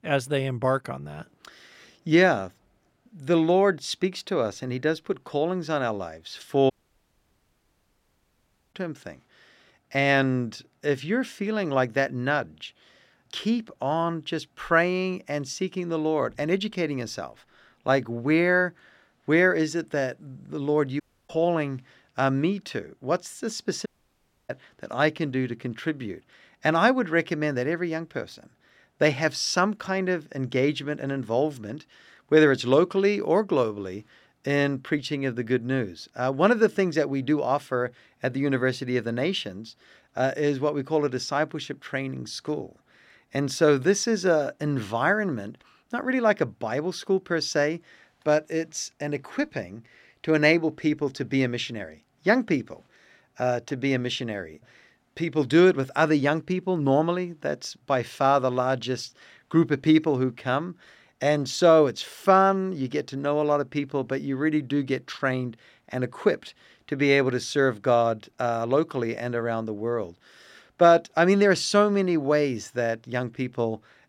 as they embark on that. Yeah. The Lord speaks to us and he does put callings on our lives for short-term thing. And if you're feeling like that nudge, keep on just praying and seeking the Lord and educating yourself. Like where where is it that the Lord you calling uh, me to? What's the specific that that I can do to contribute? And I would recommend that every young person, they have some kind of engagement and involvement whether it's locally or globally, in preaching of the good news. Uh, one of the things that we do offer at the University of the Nations uh, is what we call a discipleship training school. And so this is an environment, not really like a Bible school per se, but it's an equipping to enable people to be a missionary, young people uh, to be a missionary. People do it with other young people normally, that's by far the largest group of people who come. And so it's fun, you get to know a lot of people, but you really do get trained and equipped to be able to serve God uh, locally and around the world. But I mean, there are so many ways that young people